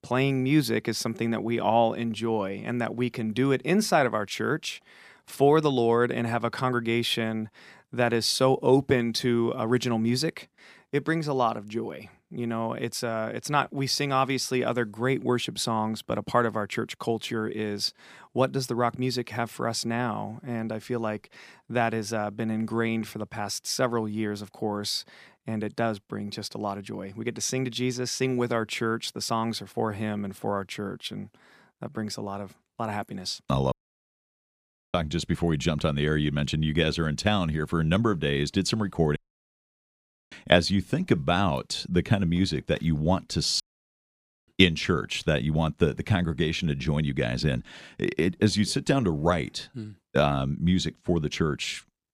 playing music is something that we all enjoy, and that we can do it inside of our church for the Lord and have a congregation that is so open to original music. It brings a lot of joy. You know, it's uh it's not we sing obviously other great worship songs, but a part of our church culture is what does the rock music have for us now? And I feel like that has uh, been ingrained for the past several years, of course, and it does bring just a lot of joy. We get to sing to Jesus, sing with our church. The songs are for him and for our church and that brings a lot of Lot of happiness i love talking just before we jumped on the air you mentioned you guys are in town here for a number of days did some recording as you think about the kind of music that you want to sing mm-hmm. in church that you want the, the congregation to join you guys in it, it, as you sit down to write mm-hmm. um, music for the church